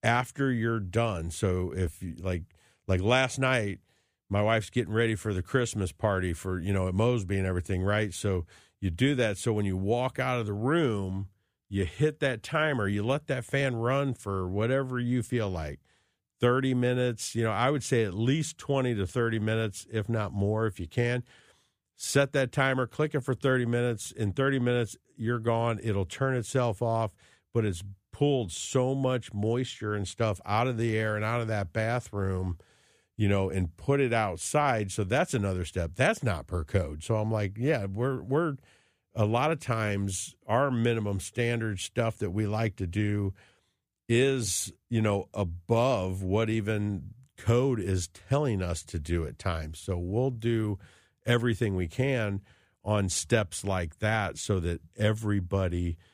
after you're done so if you, like like last night my wife's getting ready for the christmas party for you know at mosby and everything right so you do that so when you walk out of the room you hit that timer you let that fan run for whatever you feel like 30 minutes you know i would say at least 20 to 30 minutes if not more if you can Set that timer, click it for 30 minutes. In 30 minutes, you're gone. It'll turn itself off, but it's pulled so much moisture and stuff out of the air and out of that bathroom, you know, and put it outside. So that's another step. That's not per code. So I'm like, yeah, we're, we're, a lot of times our minimum standard stuff that we like to do is, you know, above what even code is telling us to do at times. So we'll do everything we can on steps like that so that everybody